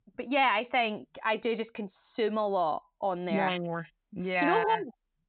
but, yeah, I think I do just consume a lot on there. More. yeah. Do you know what?